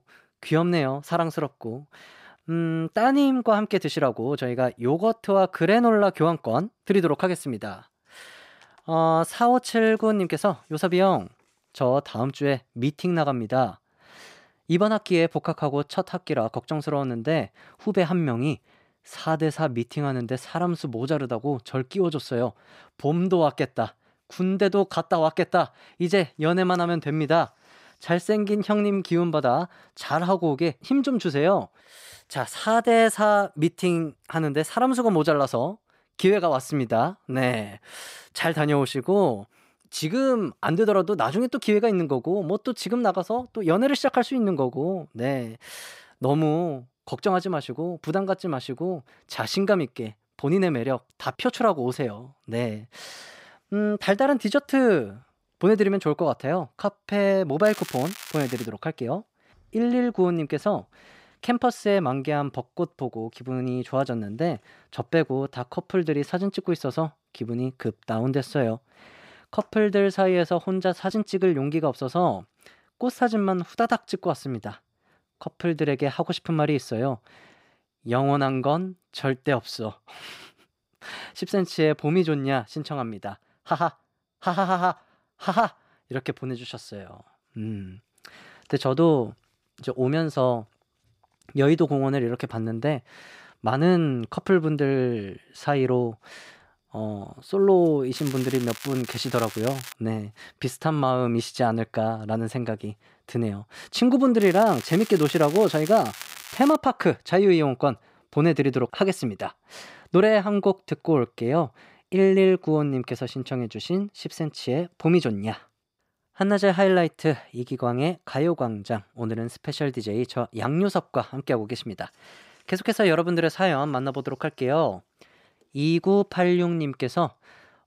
귀엽네요 사랑스럽고 음, 따님과 함께 드시라고 저희가 요거트와 그래놀라 교환권 드리도록 하겠습니다 어, 4579님께서 요섭이형 저 다음주에 미팅 나갑니다 이번 학기에 복학하고 첫 학기라 걱정스러웠는데 후배 한명이 4대4 미팅 하는데 사람수 모자르다고 절 끼워줬어요. 봄도 왔겠다. 군대도 갔다 왔겠다. 이제 연애만 하면 됩니다. 잘생긴 형님 기운받아 잘하고 오게 힘좀 주세요. 자, 4대4 미팅 하는데 사람수가 모자라서 기회가 왔습니다. 네. 잘 다녀오시고, 지금 안 되더라도 나중에 또 기회가 있는 거고, 뭐또 지금 나가서 또 연애를 시작할 수 있는 거고, 네. 너무, 걱정하지 마시고 부담 갖지 마시고 자신감 있게 본인의 매력 다 표출하고 오세요. 네, 음, 달달한 디저트 보내드리면 좋을 것 같아요. 카페 모바일 쿠폰 보내드리도록 할게요. 1195님께서 캠퍼스에 만개한 벚꽃 보고 기분이 좋아졌는데 저 빼고 다 커플들이 사진 찍고 있어서 기분이 급다운됐어요 커플들 사이에서 혼자 사진 찍을 용기가 없어서 꽃 사진만 후다닥 찍고 왔습니다. 커플들에게 하고 싶은 말이 있어요. 영원한 건 절대 없어. 10cm의 봄이 좋냐 신청합니다. 하하 하하하하 하 이렇게 보내주셨어요. 음. 근데 저도 이제 오면서 여의도 공원을 이렇게 봤는데 많은 커플분들 사이로. 어, 솔로이신 분들이 몇분 계시더라고요. 네. 비슷한 마음이시지 않을까라는 생각이 드네요. 친구분들이랑 재밌게 노시라고 저희가 테마파크 자유이용권 보내드리도록 하겠습니다. 노래 한곡 듣고 올게요. 119호님께서 신청해주신 10cm의 봄이 좋냐. 한낮의 하이라이트, 이기광의 가요광장. 오늘은 스페셜 DJ 저 양유섭과 함께하고 계십니다. 계속해서 여러분들의 사연 만나보도록 할게요. 2986님께서